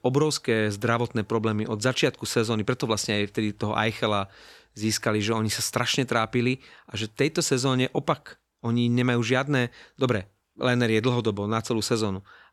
obrovské zdravotné problémy od začiatku sezóny, preto vlastne aj vtedy toho Eichela získali, že oni sa strašne trápili a že tejto sezóne opak oni nemajú žiadne, dobre, Lenner je dlhodobo, na celú sezónu,